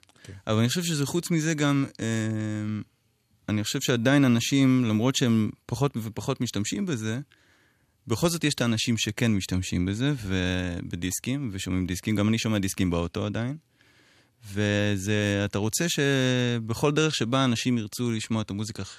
אבל אני חושב שזה חוץ מזה גם... אה, אני חושב שעדיין אנשים, למרות שהם פחות ופחות משתמשים בזה, בכל זאת יש את האנשים שכן משתמשים בזה, ובדיסקים, ושומעים דיסקים, גם אני שומע דיסקים באוטו עדיין. וזה... אתה רוצה שבכל דרך שבה אנשים ירצו לשמוע את המוזיקה